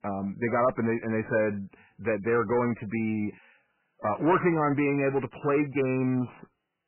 um they got up and they, and they said that they're going to be uh working on being able to play games